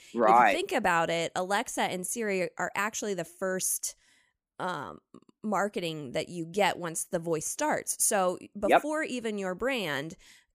right. if you think about it, Alexa and Siri are actually the first um, marketing that you get once the voice starts. So before yep. even your brand,